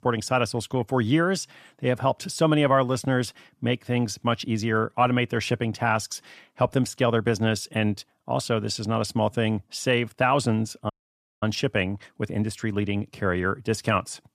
Side School for years. They have helped so many of our listeners make things much easier, automate their shipping tasks, help them scale their business, and also, this is not a small thing, save thousands on shipping with industry-leading carrier discounts.